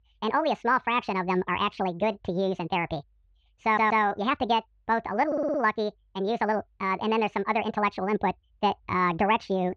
and only a small fraction of them are actually good to use in therapy. So you have to get both a little lucky and use a little, uh, and then there's some other intellectual input that uh, directs you